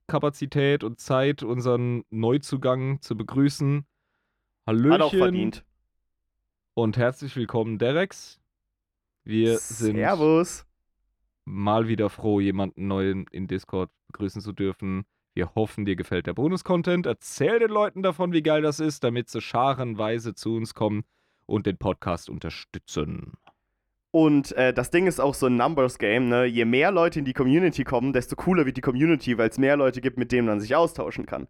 Kapazität und Zeit, unseren Neuzugang zu begrüßen. Hallo. Und herzlich willkommen, Derex. Wir Servus. sind mal wieder froh, jemanden neu in Discord begrüßen zu dürfen. Wir hoffen, dir gefällt der Bonus-Content. Erzähl den Leuten davon, wie geil das ist, damit sie scharenweise zu uns kommen und den Podcast unterstützen. Und äh, das Ding ist auch so ein Numbers-Game, ne? Je mehr Leute in die Community kommen, desto cooler wird die Community, weil es mehr Leute gibt, mit denen man sich austauschen kann.